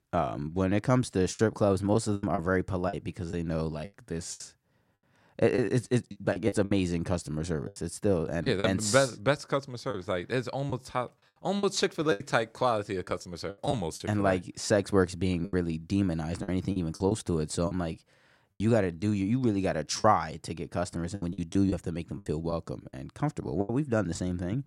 um when it comes to strip clubs, most of them are very polite because they know like this. It's it's it, it, like it's amazing customer service. It's still and yeah, that, and best best customer service. Like it's almost almost Chick fil A type quality of customer service. Almost Chick-fil-A. and like sex work's being really demonized or anything even close to it. So I'm like. You got to do you. You really got to try to get customers. And when you do, you have to make them feel welcome and comfortable. Well, we've done the same thing